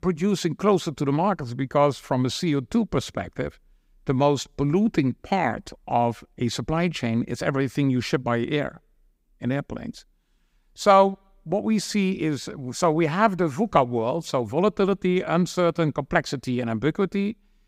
producing closer to the markets, because from a CO2 perspective, the most polluting part of a supply chain is everything you ship by air in airplanes. So, what we see is so we have the VUCA world, so volatility, uncertain complexity, and ambiguity.